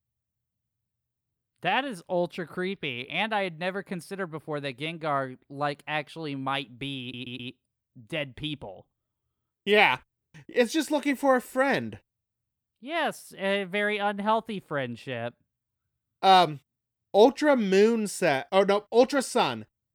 that is ultra creepy, and I had never considered before that Gengar, like, actually might be dead people. Yeah, it's just looking for a friend. Yes, a very unhealthy friendship. Um, Ultra Moon Set, oh no, Ultra Sun.